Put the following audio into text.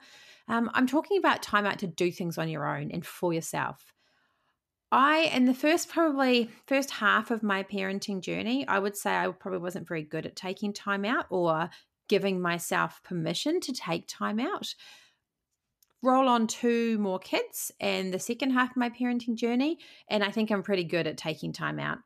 Um, I'm talking about time out to do things on your own and for yourself. I, in the first probably first half of my parenting journey, I would say I probably wasn't very good at taking time out or giving myself permission to take time out roll on two more kids and the second half of my parenting journey and i think i'm pretty good at taking time out